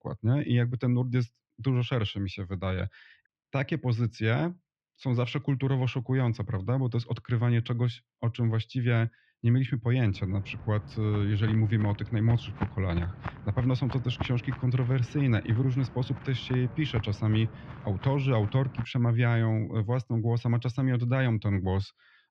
nie i jakby ten nurt jest dużo szerszy mi się wydaje takie pozycje są zawsze kulturowo szokujące, prawda? Bo to jest odkrywanie czegoś, o czym właściwie nie mieliśmy pojęcia, na przykład jeżeli mówimy o tych najmłodszych pokoleniach. Na pewno są to też książki kontrowersyjne i w różny sposób też się je pisze. Czasami autorzy, autorki przemawiają własnym głosem, a czasami oddają ten głos